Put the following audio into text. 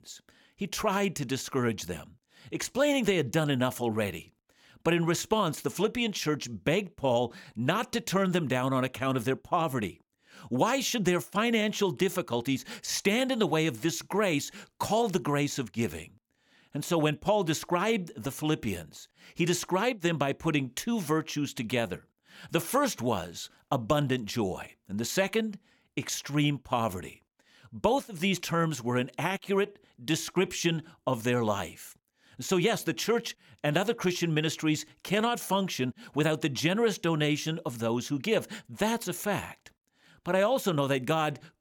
he tried to discourage them explaining they had done enough already but in response the philippian church begged paul not to turn them down on account of their poverty why should their financial difficulties stand in the way of this grace called the grace of giving? And so, when Paul described the Philippians, he described them by putting two virtues together. The first was abundant joy, and the second, extreme poverty. Both of these terms were an accurate description of their life. And so, yes, the church and other Christian ministries cannot function without the generous donation of those who give. That's a fact. But I also know that God